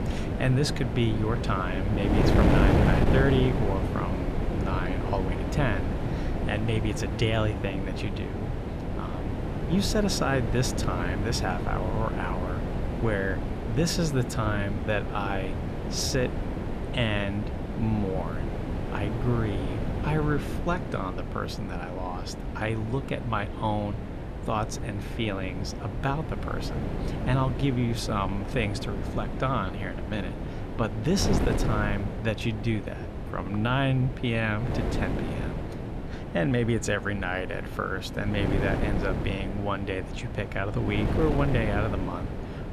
And this could be your time. Maybe it's from 9 to 9 30 or from 9 all the way to 10. And maybe it's a daily thing that you do. Um, you set aside this time, this half hour or hour, where this is the time that I sit. And mourn. I grieve. I reflect on the person that I lost. I look at my own thoughts and feelings about the person. And I'll give you some things to reflect on here in a minute. But this is the time that you do that from 9 p.m. to 10 p.m. And maybe it's every night at first, and maybe that ends up being one day that you pick out of the week, or one day out of the month,